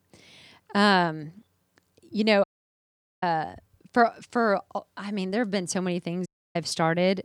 Um you know for for I mean there have been so many things I've started